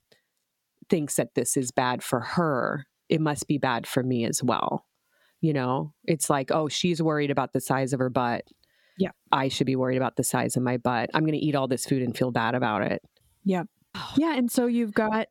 thinks that this is bad for her it must be bad for me as well you know it's like oh she's worried about the size of her butt yeah i should be worried about the size of my butt i'm gonna eat all this food and feel bad about it yep yeah and so you've got